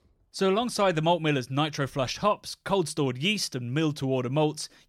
So, alongside the Malt Millers' nitro flushed hops, cold stored yeast, and milled to order malts,